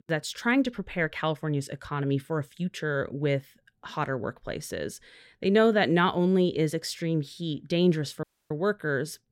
that's trying to prepare California's economy for a future with hotter workplaces they know that not only is extreme heat dangerous for workers